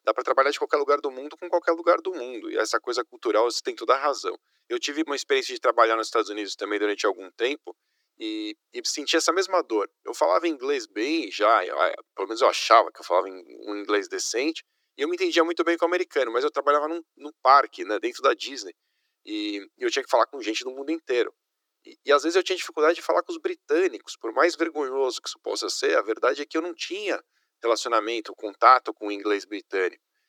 Dá para trabalhar de qualquer lugar do mundo com qualquer lugar do mundo. E essa coisa cultural você tem toda a razão. Eu tive uma experiência de trabalhar nos Estados Unidos também durante algum tempo e, e senti essa mesma dor. Eu falava inglês bem já, eu, pelo menos eu achava que eu falava um inglês decente. E eu me entendia muito bem com o americano, mas eu trabalhava num, no parque, né, dentro da Disney. E, e eu tinha que falar com gente do mundo inteiro. E, e às vezes eu tinha dificuldade de falar com os britânicos, por mais vergonhoso que isso possa ser, a verdade é que eu não tinha Relacionamento, contato com o inglês britânico. E,